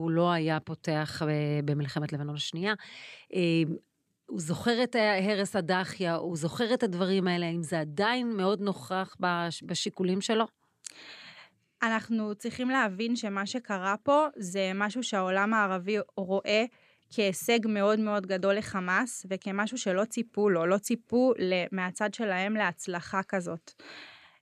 לא היה פותח במלחמת לבנון השנייה. הוא זוכר את הרס אדאחיה, הוא זוכר את הדברים האלה, האם זה עדיין מאוד נוכח בשיקולים שלו? אנחנו צריכים להבין שמה שקרה פה זה משהו שהעולם הערבי רואה כהישג מאוד מאוד גדול לחמאס וכמשהו שלא ציפו לו, לא ציפו מהצד שלהם להצלחה כזאת.